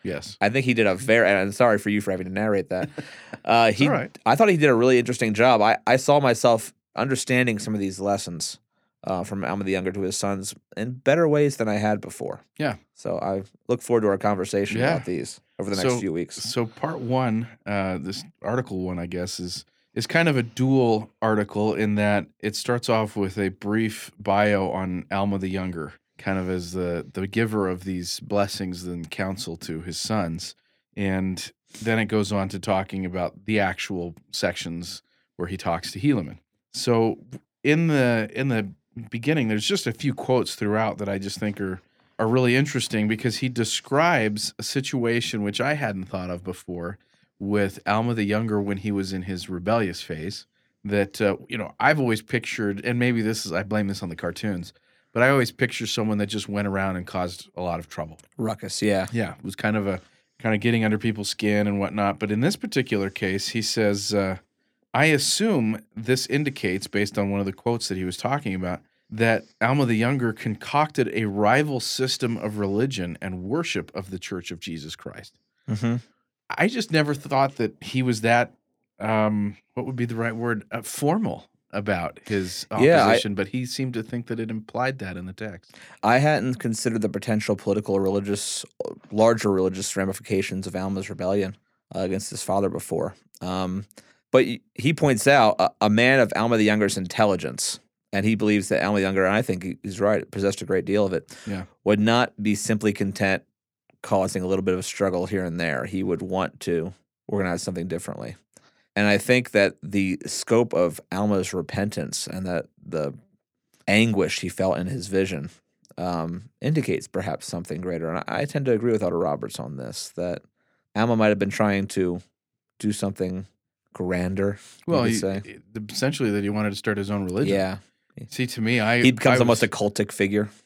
Yes. I think he did a very and I'm sorry for you for having to narrate that. Uh he, all right. I thought he did a really interesting job. I, I saw myself understanding some of these lessons uh, from Alma the younger to his sons in better ways than I had before. Yeah. So I look forward to our conversation yeah. about these. Over the next few weeks. So, part one, uh, this article one, I guess, is is kind of a dual article in that it starts off with a brief bio on Alma the Younger, kind of as the the giver of these blessings and counsel to his sons, and then it goes on to talking about the actual sections where he talks to Helaman. So, in the in the beginning, there's just a few quotes throughout that I just think are are really interesting because he describes a situation which i hadn't thought of before with alma the younger when he was in his rebellious phase that uh, you know i've always pictured and maybe this is i blame this on the cartoons but i always picture someone that just went around and caused a lot of trouble ruckus yeah yeah it was kind of a kind of getting under people's skin and whatnot but in this particular case he says uh, i assume this indicates based on one of the quotes that he was talking about that Alma the Younger concocted a rival system of religion and worship of the Church of Jesus Christ. Mm-hmm. I just never thought that he was that, um, what would be the right word, uh, formal about his opposition, yeah, I, but he seemed to think that it implied that in the text. I hadn't considered the potential political or religious, larger religious ramifications of Alma's rebellion uh, against his father before. Um, but he points out uh, a man of Alma the Younger's intelligence. And he believes that Alma Younger, and I think he's right, possessed a great deal of it. Yeah. Would not be simply content causing a little bit of a struggle here and there. He would want to organize something differently. And I think that the scope of Alma's repentance and that the anguish he felt in his vision um, indicates perhaps something greater. And I tend to agree with Otto Roberts on this that Alma might have been trying to do something grander. Well, he, say. essentially, that he wanted to start his own religion. Yeah. See, to me, I— He becomes I almost was, a cultic figure